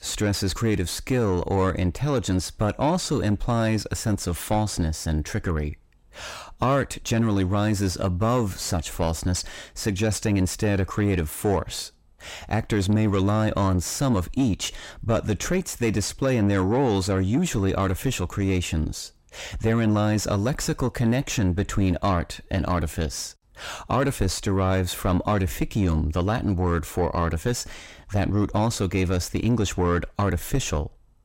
stresses creative skill or intelligence, but also implies a sense of falseness and trickery. Art generally rises above such falseness, suggesting instead a creative force. Actors may rely on some of each, but the traits they display in their roles are usually artificial creations. Therein lies a lexical connection between art and artifice. Artifice derives from artificium, the Latin word for artifice. That root also gave us the English word artificial.